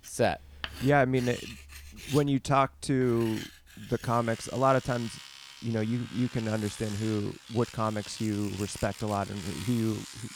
set. Yeah, I mean, it- when you talk to the comics a lot of times you know you you can understand who what comics you respect a lot and who who you